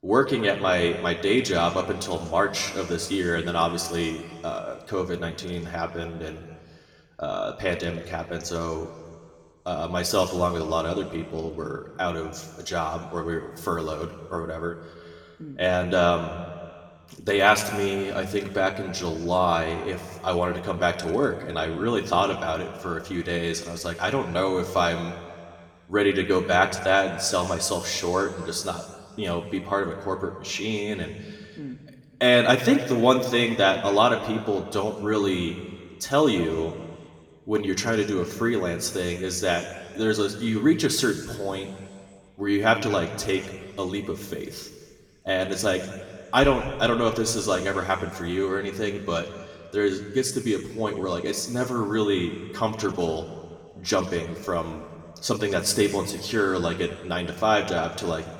working at my my day job up until march of this year and then obviously uh, covid-19 happened and uh, pandemic happened so uh, myself along with a lot of other people were out of a job or we were furloughed or whatever mm. and um, they asked me i think back in july if i wanted to come back to work and i really thought about it for a few days and i was like i don't know if i'm ready to go back to that and sell myself short and just not you know be part of a corporate machine and mm. and i think the one thing that a lot of people don't really tell you when you're trying to do a freelance thing is that there's a, you reach a certain point where you have to like take a leap of faith. And it's like, I don't, I don't know if this has like ever happened for you or anything, but there gets to be a point where like, it's never really comfortable jumping from something that's stable and secure, like a nine to five job to like